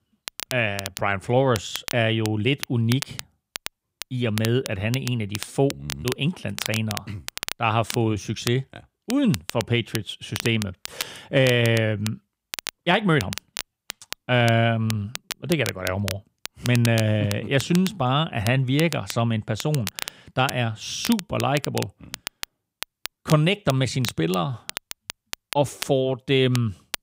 uh, Brian Flores er jo lidt unik i og med, at han er en af de få mm. nu England-trænere, der har fået succes ja. uden for Patriots-systemet. Uh, jeg har ikke mødt ham. Uh, og det kan det godt være, Men uh, jeg synes bare, at han virker som en person, der er super likeable, connecter med sine spillere, og får dem